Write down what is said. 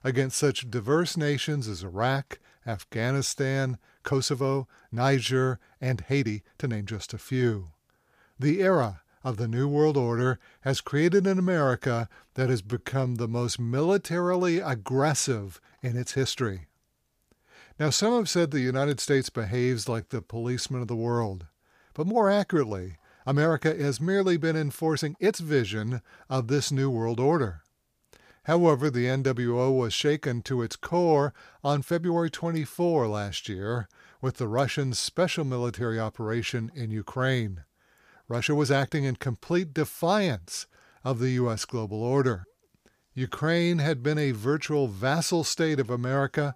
against such diverse nations as Iraq, Afghanistan, Kosovo, Niger, and Haiti, to name just a few. The era of the New World Order has created an America that has become the most militarily aggressive in its history. Now, some have said the United States behaves like the policeman of the world, but more accurately, America has merely been enforcing its vision of this new world order. However, the NWO was shaken to its core on February 24 last year with the Russian special military operation in Ukraine. Russia was acting in complete defiance of the U.S. global order. Ukraine had been a virtual vassal state of America